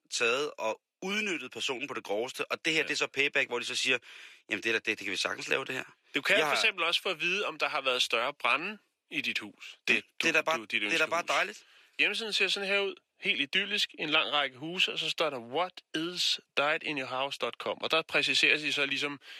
taget og udnyttet personen på det groveste. Og det her, ja. det er så payback, hvor de så siger, jamen det er der, det det kan vi sagtens lave det her. Du kan Jeg for eksempel har... også få at vide, om der har været større brænde i dit hus. Det, det, du, det er da bare, bare dejligt. Hus. Hjemmesiden ser sådan her ud helt idyllisk, en lang række huse, og så står der what is in your house.com. og der præciseres I så ligesom...